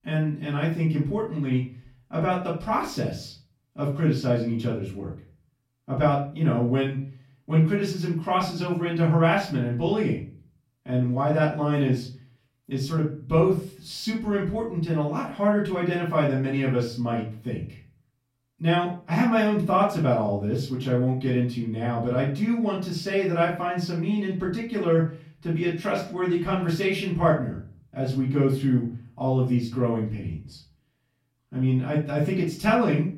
and and I think importantly, about the process of criticizing each other's work, about you know when when criticism crosses over into harassment and bullying, and why that line is, is sort of both super important and a lot harder to identify than many of us might think. Now, I have my own thoughts about all this, which I won't get into now, but I do want to say that I find Samin in particular to be a trustworthy conversation partner as we go through all of these growing pains. I mean, I, I think it's telling